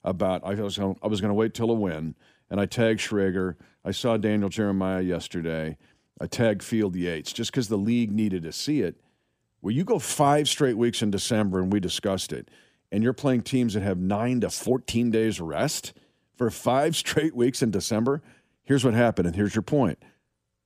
about i was going to wait till a win and i tagged schrager i saw daniel jeremiah yesterday i tagged field yates just because the league needed to see it well, you go five straight weeks in December and we discussed it, and you're playing teams that have nine to fourteen days rest for five straight weeks in December, here's what happened, and here's your point.